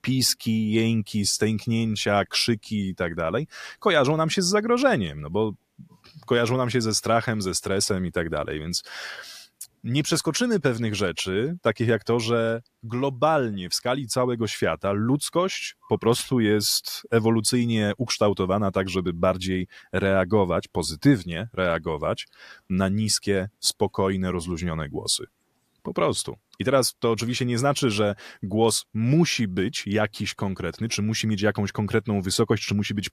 piski, jęki, stęknięcia, krzyki, i tak dalej, kojarzą nam się z zagrożeniem, no bo kojarzą nam się ze strachem, ze stresem i tak dalej, więc nie przeskoczymy pewnych rzeczy, takich jak to, że globalnie w skali całego świata ludzkość po prostu jest ewolucyjnie ukształtowana tak, żeby bardziej reagować, pozytywnie reagować na niskie, spokojne, rozluźnione głosy. Po prostu. I teraz to oczywiście nie znaczy, że głos musi być jakiś konkretny, czy musi mieć jakąś konkretną wysokość, czy musi być